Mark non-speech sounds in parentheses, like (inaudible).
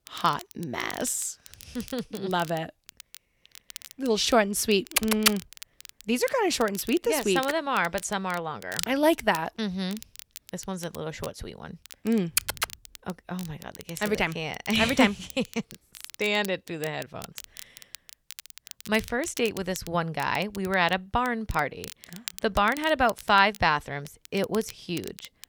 hot mess. (laughs) Love it. A little short and sweet. Mm. These are kind of short and sweet this yes, week. Some of them are, but some are longer. I like that. Mm-hmm. This one's a little short, sweet one. Mm. Okay. Oh my God. I Every, I like time. Can't. Every time. Every time. Stand it through the headphones my first date with this one guy we were at a barn party the barn had about five bathrooms it was huge